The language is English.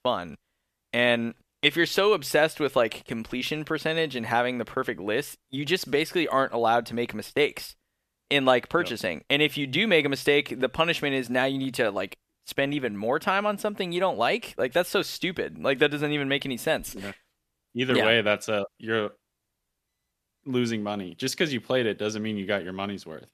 fun. And if you're so obsessed with like completion percentage and having the perfect list, you just basically aren't allowed to make mistakes in like purchasing. Nope. And if you do make a mistake, the punishment is now you need to like Spend even more time on something you don't like, like that's so stupid. Like, that doesn't even make any sense. Yeah. Either yeah. way, that's a you're losing money just because you played it doesn't mean you got your money's worth,